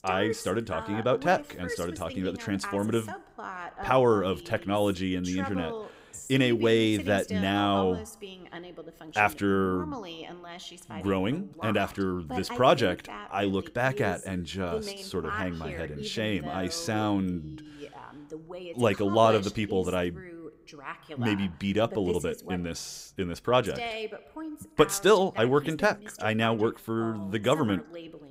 I started talking about tech and started talking about the transformative power of technology and the internet in a way that now, after growing and after this project. I look back at and just sort of hang my head in shame. I sound like a lot of the people that I maybe beat up a little bit in this in this project. But still, I work in tech. I now work for the government